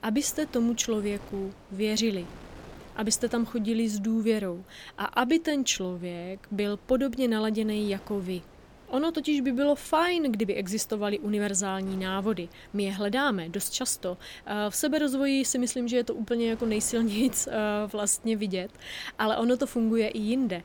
abyste tomu člověku věřili. Abyste tam chodili s důvěrou a aby ten člověk byl podobně naladěný jako vy. Ono totiž by bylo fajn, kdyby existovaly univerzální návody. My je hledáme dost často. V seberozvoji si myslím, že je to úplně jako nejsilnější vlastně vidět. Ale ono to funguje i jinde.